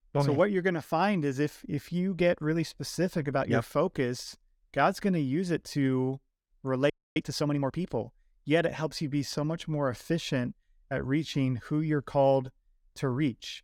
so me. what you're gonna find is if if you get really specific about yeah. your focus God's going to use it to relate to so many more people. Yet it helps you be so much more efficient at reaching who you're called to reach.